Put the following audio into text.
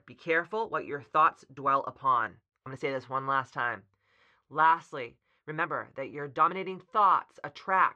Be careful what your thoughts dwell upon. I'm gonna say this one last time. Lastly, remember that your dominating thoughts